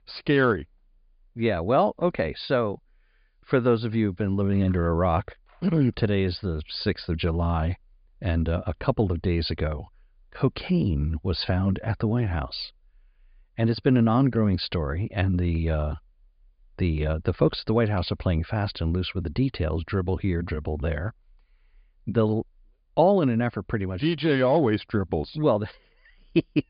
scary. Yeah. Well, okay. So, for those of you who've been living under a rock, today is the 6th of July. And uh, a couple of days ago, cocaine was found at the White House. And it's been an ongoing story. And the uh, the uh, the folks at the White House are playing fast and loose with the details dribble here, dribble there they all in an effort pretty much dj always triples well the,